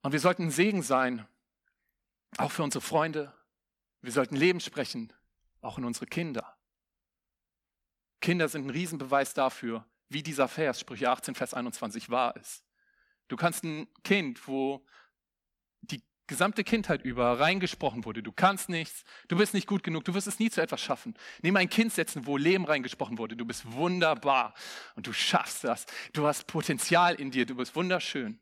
Und wir sollten ein Segen sein, auch für unsere Freunde. Wir sollten Leben sprechen, auch in unsere Kinder. Kinder sind ein Riesenbeweis dafür, wie dieser Vers, Sprüche 18, Vers 21, wahr ist. Du kannst ein Kind, wo die gesamte Kindheit über reingesprochen wurde. Du kannst nichts. Du bist nicht gut genug. Du wirst es nie zu etwas schaffen. Nimm ein Kind setzen, wo Leben reingesprochen wurde. Du bist wunderbar. Und du schaffst das. Du hast Potenzial in dir. Du bist wunderschön.